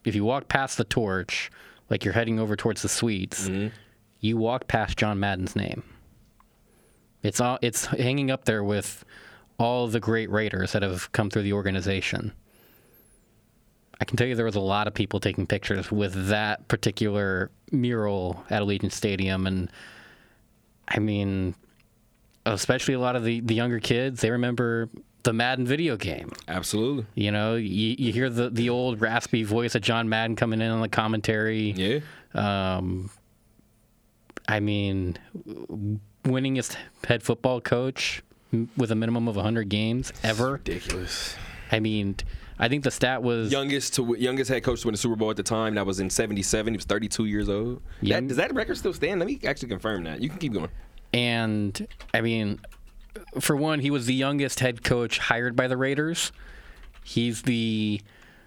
if you walk past the torch, like you're heading over towards the suites, mm-hmm. you walk past John Madden's name. It's all, it's hanging up there with all the great Raiders that have come through the organization. I can tell you there was a lot of people taking pictures with that particular mural at Allegiant Stadium. And I mean, especially a lot of the, the younger kids, they remember. The Madden video game, absolutely. You know, you, you hear the, the old raspy voice of John Madden coming in on the commentary. Yeah. Um. I mean, winningest head football coach with a minimum of hundred games ever. Ridiculous. I mean, I think the stat was youngest to youngest head coach to win a Super Bowl at the time that was in '77. He was 32 years old. Yeah. Does that record still stand? Let me actually confirm that. You can keep going. And I mean. For one, he was the youngest head coach hired by the Raiders. He's the,